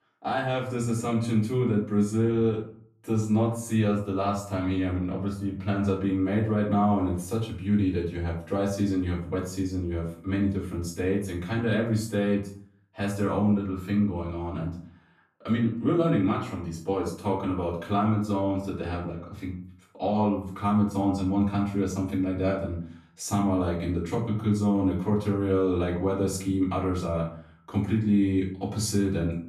i have this assumption too that brazil does not see us the last time here i mean obviously plans are being made right now and it's such a beauty that you have dry season you have wet season you have many different states and kind of every state has their own little thing going on and i mean we're learning much from these boys talking about climate zones that they have like i think all climate zones in one country or something like that and some are like in the tropical zone equatorial like weather scheme others are completely opposite and